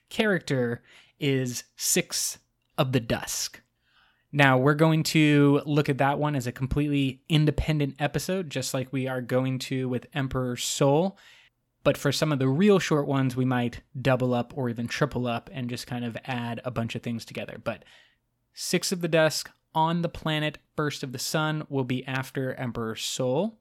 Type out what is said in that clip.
character is six of the dusk now we're going to look at that one as a completely independent episode just like we are going to with emperor soul but for some of the real short ones we might double up or even triple up and just kind of add a bunch of things together but six of the dusk on the planet first of the sun will be after emperor soul